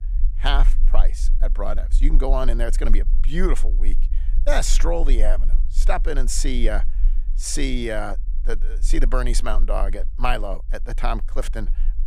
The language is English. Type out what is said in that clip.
half price at Broad Avenue. So you can go on in there. It's going to be a beautiful week. Stroll the avenue. Step in and see, uh, see, uh, the, see the Bernice Mountain Dog at Milo at the Tom Clifton